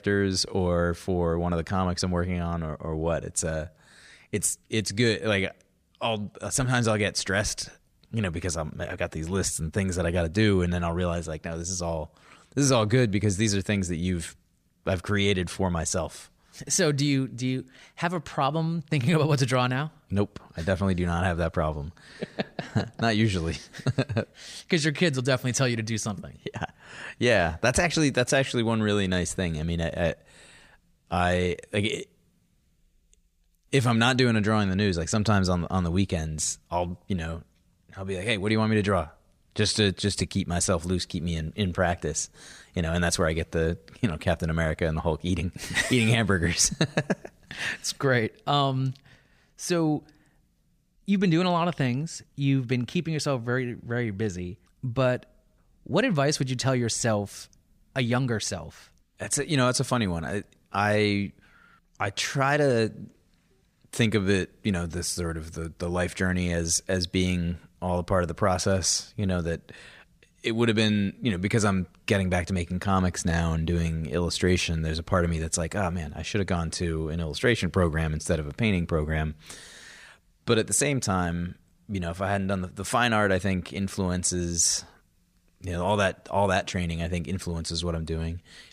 or for one of the comics I'm working on or, or what. It's a, uh, it's it's good. Like I'll sometimes I'll get stressed. You know, because I'm, I got these lists and things that I got to do, and then I'll realize like, no, this is all, this is all good because these are things that you've, I've created for myself. So do you do you have a problem thinking about what to draw now? Nope, I definitely do not have that problem. not usually, because your kids will definitely tell you to do something. Yeah, yeah, that's actually that's actually one really nice thing. I mean, I, I, I it, if I'm not doing a drawing, in the news like sometimes on on the weekends, I'll you know. I'll be like, hey, what do you want me to draw? Just to just to keep myself loose, keep me in, in practice, you know. And that's where I get the you know Captain America and the Hulk eating eating hamburgers. It's great. Um, so you've been doing a lot of things. You've been keeping yourself very very busy. But what advice would you tell yourself, a younger self? That's a, you know that's a funny one. I I I try to think of it, you know, this sort of the the life journey as as being all a part of the process you know that it would have been you know because i'm getting back to making comics now and doing illustration there's a part of me that's like oh man i should have gone to an illustration program instead of a painting program but at the same time you know if i hadn't done the, the fine art i think influences you know all that all that training i think influences what i'm doing